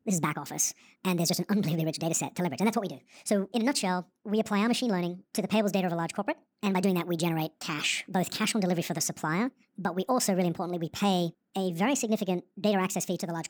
this is back office, and there's just an unbelievably rich data set to leverage and that's what we do so in a nutshell, we apply our machine learning to the payables data of a large corporate, and by doing that we generate cash, both cash on delivery for the supplier, but we also really importantly, we pay a very significant data access fee to the large